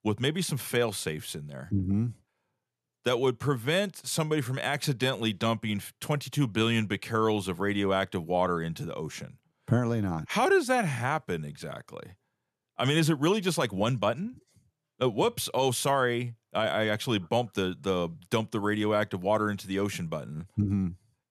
with maybe some fail safes in there mm-hmm. that would prevent somebody from accidentally dumping 22 billion becquerels of radioactive water into the ocean. Apparently not. How does that happen exactly? I mean, is it really just like one button? Oh, whoops. Oh, sorry. I actually bumped the the dumped the radioactive water into the ocean button. Mm-hmm.